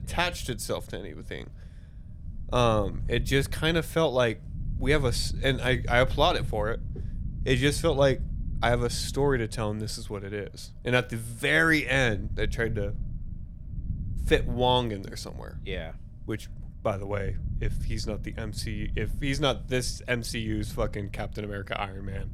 yeah. itself to anything. Um, it just kind of felt like we have a... And I, I applaud it for it. It just felt like I have a story to tell and this is what it is. And at the very end, they tried to fit Wong in there somewhere. Yeah. Which, by the way, if he's not the MCU... If he's not this MCU's fucking Captain America Iron Man,